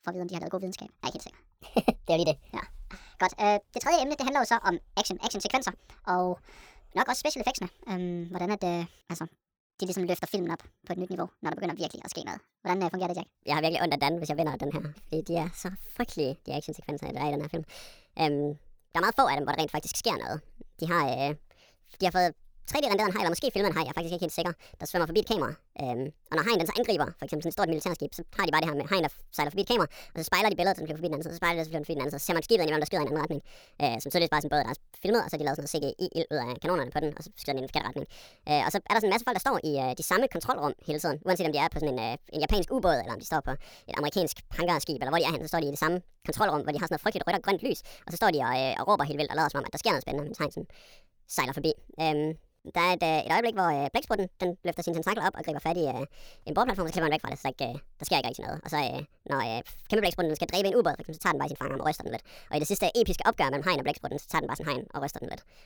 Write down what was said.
for at vide om de har lavet god videnskab. Jeg er ikke helt sikker. det er jo lige det. Ja. Godt. Øh, det tredje emne, det handler jo så om action action sekvenser og nok også special effects'ene, øhm, hvordan at, øh, altså, de ligesom løfter filmen op, på et nyt niveau, når der begynder virkelig, at ske noget. Hvordan øh, fungerer det, Jack? Jeg har virkelig ondt af Dan, hvis jeg vinder den her, fordi de er så frygtelige, de actionsekvenser, der er i den her film. Øhm, der er meget få af dem, hvor der rent faktisk, sker noget. De har, øh, de har fået, 3 d renderet en hej, eller måske filmet en hej, jeg er faktisk ikke helt sikker, der svømmer forbi et kamera, øhm, og når hegn den så angriber, for eksempel sådan et stort militærskib, så har de bare det her med hegn, der sejler forbi et kamera, og så spejler de billedet, så den flyver forbi den anden side, og så spejler de det, så flyver den forbi den anden side, og så ser man skibet ind imellem, der skyder i en anden retning. Øh, som tydeligvis bare er sådan både båd, der er filmet, og så har de lavet sådan noget CGI-ild ud af kanonerne på den, og så skyder den i den forkerte retning. Uh, og så er der sådan en masse folk, der står i uh, de samme kontrolrum hele tiden uanset om de er på sådan en, uh, en japansk ubåd, eller om de står på et amerikansk hangarskib eller hvor de er han så står de i det samme kontrolrum, hvor de har sådan noget frygteligt rødt og grønt lys, og så står de og, uh, og råber helt vildt og lader som om, at der sker noget spændende mens hegnsen sejler forbi uh, der er et, uh, et øjeblik, hvor uh, blæksprutten, den løfter sine tentakler op og griber fat i uh, en bordplatform, og så klipper man væk fra det, så der ikke uh, der sker ikke rigtig noget. Og så øh, når øh, pff, skal dræbe en ubåd, for eksempel, så tager den bare i sin fanger og ryster den lidt. Og i det sidste episke opgør mellem hegn og blæksprunden, så tager den bare sin hegn og ryster den lidt.